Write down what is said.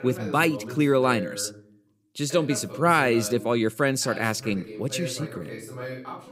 with bite clear aligners just don't be surprised if all your friends start asking what's your secret